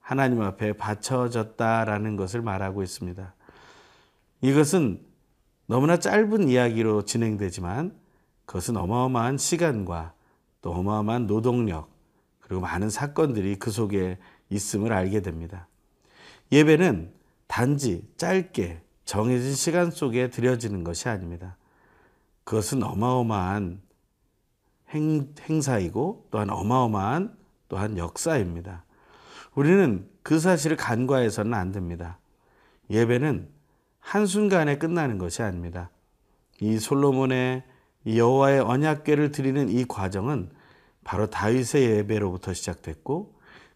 하나님 앞에 바쳐졌다라는 것을 말하고 있습니다. 이것은 너무나 짧은 이야기로 진행되지만 그것은 어마어마한 시간과 또 어마어마한 노동력 그리고 많은 사건들이 그 속에 있음을 알게 됩니다. 예배는 단지 짧게 정해진 시간 속에 드려지는 것이 아닙니다. 그것은 어마어마한 행 행사이고 또한 어마어마한 또한 역사입니다. 우리는 그 사실을 간과해서는 안 됩니다. 예배는 한 순간에 끝나는 것이 아닙니다. 이 솔로몬의 여호와의 언약궤를 드리는 이 과정은 바로 다윗의 예배로부터 시작됐고,